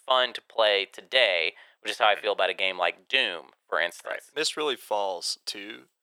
fun to play today, which is how I feel about a game like Doom, for instance. Right. This really falls too,